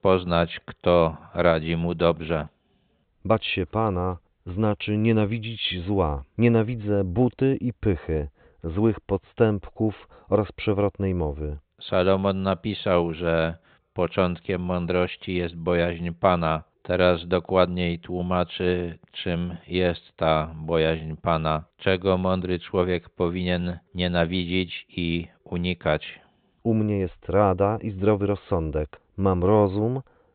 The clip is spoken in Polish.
kto radzi mu dobrze. Bać się pana znaczy nienawidzić zła. Nienawidzę buty i pychy. Złych podstępków oraz przewrotnej mowy. Salomon napisał, że początkiem mądrości jest bojaźń Pana. Teraz dokładniej tłumaczy, czym jest ta bojaźń Pana, czego mądry człowiek powinien nienawidzić i unikać. U mnie jest rada i zdrowy rozsądek. Mam rozum,